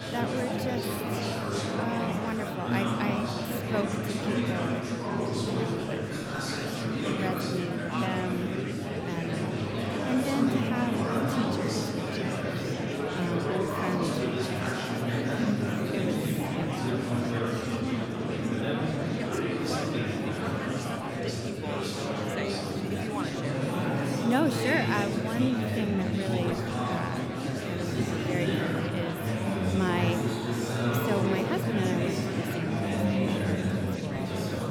that were just uh, wonderful. I I spoke to people. You know, I, th- it resonated with them, and um and then to have old teachers reach out, um old friends reach out, it was it was it was amazing. It was wonderful. Yeah. It was, what What kind of stuff did people? Say, if you, if you want to share, you don't have to. No, sure. Uh, one thing that really uh, I remember very clearly is my so my husband and I went to the same high school, that art high school.